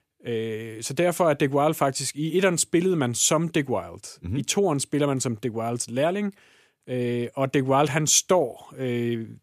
Øh, så derfor er Dick Wild faktisk. I andet spillede man som Dick Wild, mm-hmm. i 2'eren spiller man som Dick Wilds lærling, øh, og Dick Wild han står